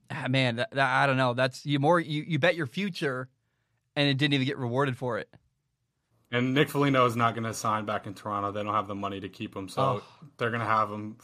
ah, man. Th- th- I don't know. That's you more. You, you bet your future, and it didn't even get rewarded for it. And Nick Foligno is not going to sign back in Toronto. They don't have the money to keep him, so oh. they're going to have him